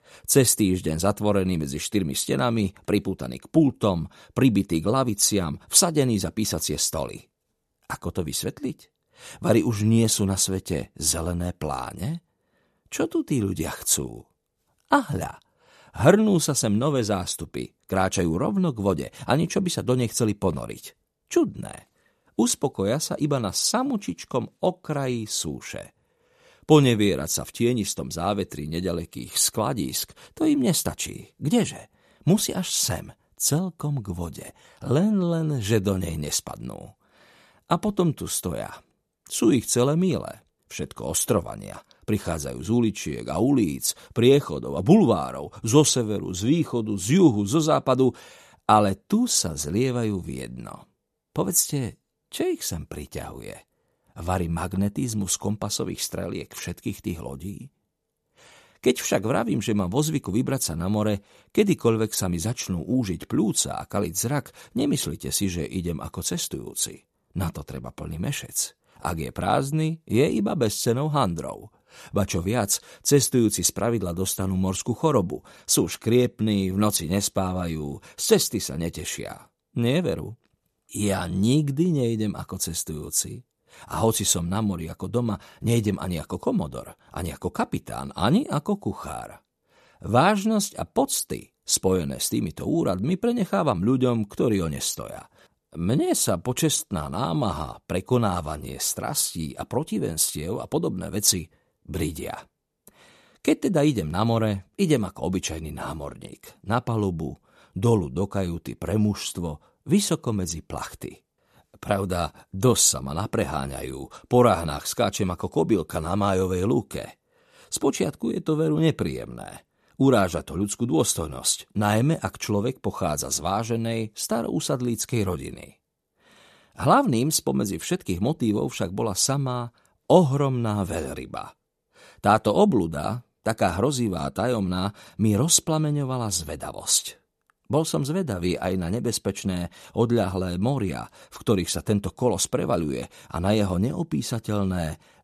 Cez týždeň zatvorený medzi štyrmi stenami, pripútaný k pultom, pribitý k laviciam, vsadený za písacie stoly. Ako to vysvetliť? Vary už nie sú na svete zelené pláne? čo tu tí ľudia chcú? Ahľa, hrnú sa sem nové zástupy, kráčajú rovno k vode, ani čo by sa do nej chceli ponoriť. Čudné. Uspokoja sa iba na samučičkom okraji súše. Ponevierať sa v tienistom závetri nedalekých skladísk, to im nestačí. Kdeže? Musí až sem, celkom k vode. Len, len, že do nej nespadnú. A potom tu stoja. Sú ich celé míle, všetko ostrovania. Prichádzajú z uličiek a ulíc, priechodov a bulvárov, zo severu, z východu, z juhu, zo západu, ale tu sa zlievajú v jedno. Povedzte, čo ich sem priťahuje? Vary magnetizmu z kompasových streliek všetkých tých lodí? Keď však vravím, že mám vozviku zvyku vybrať sa na more, kedykoľvek sa mi začnú úžiť plúca a kaliť zrak, nemyslíte si, že idem ako cestujúci. Na to treba plný mešec. Ak je prázdny, je iba bezcenou handrou. Ba čo viac, cestujúci z pravidla dostanú morskú chorobu. Sú škriepní, v noci nespávajú, z cesty sa netešia. Neveru. Ja nikdy nejdem ako cestujúci. A hoci som na mori ako doma, nejdem ani ako komodor, ani ako kapitán, ani ako kuchár. Vážnosť a pocty spojené s týmito úradmi prenechávam ľuďom, ktorí o ne stoja. Mne sa počestná námaha, prekonávanie strastí a protivenstiev a podobné veci Brídia. Keď teda idem na more, idem ako obyčajný námorník. Na palubu, dolu do kajuty pre mužstvo, vysoko medzi plachty. Pravda, dosť sa ma napreháňajú. Po skáčem ako kobylka na májovej lúke. Spočiatku je to veru nepríjemné. Uráža to ľudskú dôstojnosť, najmä ak človek pochádza z váženej, starousadlíckej rodiny. Hlavným spomedzi všetkých motívov však bola samá ohromná veľryba. Táto oblúda, taká hrozivá a tajomná, mi rozplameňovala zvedavosť. Bol som zvedavý aj na nebezpečné, odľahlé moria, v ktorých sa tento kolos prevaluje a na jeho neopísateľné,